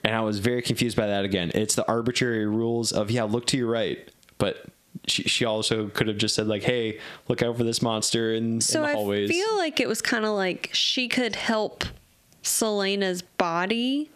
And I was very confused by that again. It's the arbitrary rules of yeah, look to your right. But she she also could have just said like, "Hey." Look out for this monster in, so in the hallways. So I feel like it was kind of like she could help Selena's body,